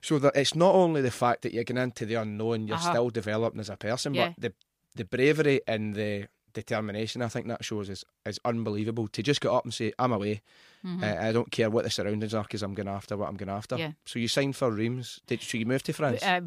So that it's not only the fact that you're going into the unknown, you're uh-huh. still developing as a person, yeah. but the the bravery and the determination I think that shows is, is unbelievable to just get up and say I'm away mm-hmm. uh, I don't care what the surroundings are because I'm going after what I'm going after yeah. so you signed for Reims did you move to France uh,